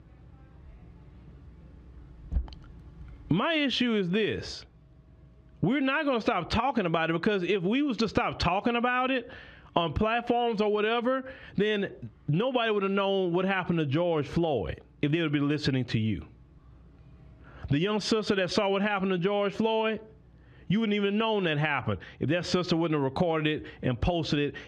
My issue is this. We're not gonna stop talking about it because if we was to stop talking about it, on platforms or whatever, then nobody would have known what happened to George Floyd if they would be listening to you. The young sister that saw what happened to George Floyd, you wouldn't even have known that happened if that sister wouldn't have recorded it and posted it